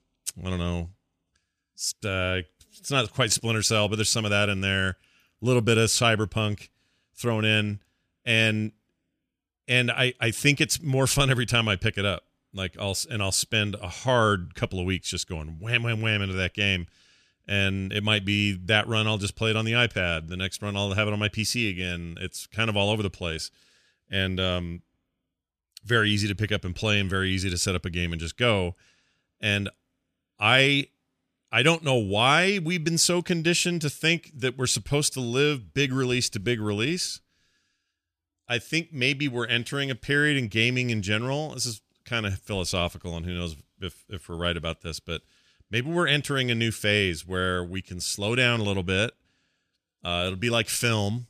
I don't know, it's, uh, it's not quite Splinter Cell, but there's some of that in there. A little bit of cyberpunk thrown in. And. And I, I think it's more fun every time I pick it up. Like I'll and I'll spend a hard couple of weeks just going wham wham wham into that game, and it might be that run I'll just play it on the iPad. The next run I'll have it on my PC again. It's kind of all over the place, and um, very easy to pick up and play, and very easy to set up a game and just go. And I I don't know why we've been so conditioned to think that we're supposed to live big release to big release i think maybe we're entering a period in gaming in general this is kind of philosophical and who knows if, if we're right about this but maybe we're entering a new phase where we can slow down a little bit uh, it'll be like film